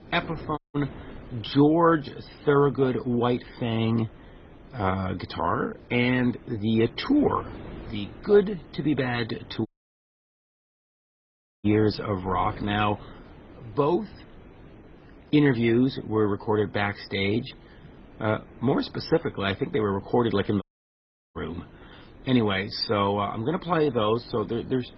Epiphone George Thorogood White Fang. Uh, guitar and the uh, tour, the good to be bad tour, years of rock. Now, both interviews were recorded backstage. Uh, more specifically, I think they were recorded like in the room. Anyway, so uh, I'm going to play those. So there, there's